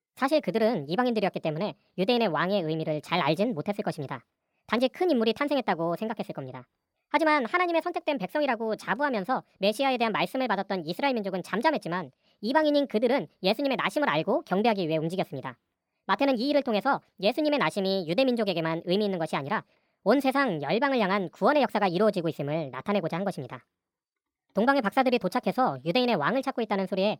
사실 그들은 이방인들이었기 때문에 유대인의 왕의 의미를 잘 알진 못했을 것입니다. 단지 큰 인물이 탄생했다고 생각했을 겁니다. 하지만 하나님의 선택된 백성이라고 자부하면서 메시아에 대한 말씀을 받았던 이스라엘 민족은 잠잠했지만 이방인인 그들은 예수님의 나심을 알고 경배하기 위해 움직였습니다. 마태는 이 일을 통해서 예수님의 나심이 유대 민족에게만 의미 있는 것이 아니라 온 세상 열방을 향한 구원의 역사가 이루어지고 있음을 나타내고자 한 것입니다. 동방의 박사들이 도착해서 유대인의 왕을 찾고 있다는 소리에